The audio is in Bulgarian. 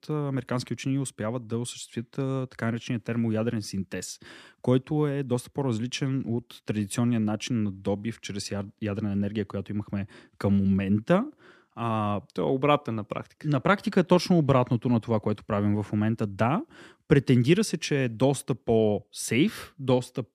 а, американски учени успяват да осъществят а, така наречения термоядрен синтез, който е доста по-различен от традиционния начин на добив чрез ядрена енергия, която имахме към момента. А, то е обратно на практика на практика е точно обратното на това, което правим в момента да, претендира се, че е доста по-сейф доста